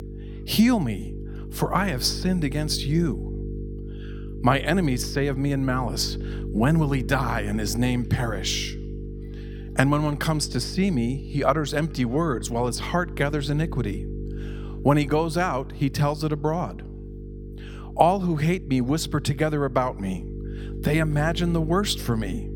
Heal me, for I have sinned against you. My enemies say of me in malice, When will he die and his name perish? And when one comes to see me, he utters empty words while his heart gathers iniquity. When he goes out, he tells it abroad. All who hate me whisper together about me. They imagine the worst for me.